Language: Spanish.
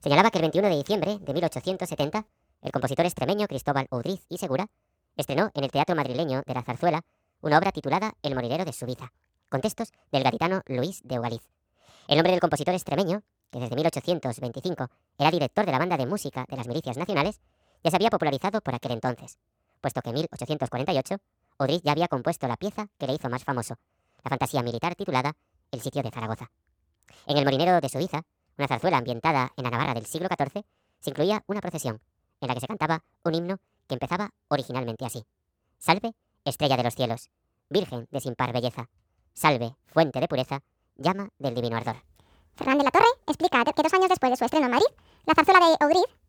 señalaba que el 21 de diciembre de 1870 el compositor extremeño Cristóbal Udriz y Segura estrenó en el teatro madrileño de la zarzuela una obra titulada El morirero de Suiza, con textos del gaditano Luis de Ugaliz. El nombre del compositor extremeño, que desde 1825 era director de la banda de música de las milicias nacionales, ya se había popularizado por aquel entonces, puesto que en 1848 Odriz ya había compuesto la pieza que le hizo más famoso: la fantasía militar titulada El sitio de Zaragoza. En el Morinero de Suiza, una zarzuela ambientada en la Navarra del siglo XIV, se incluía una procesión en la que se cantaba un himno que empezaba originalmente así. Salve, estrella de los cielos, virgen de sin par belleza, salve, fuente de pureza, llama del divino ardor. Fernández Latorre explica que dos años después de su estreno en Madrid, la zarzuela de Udrid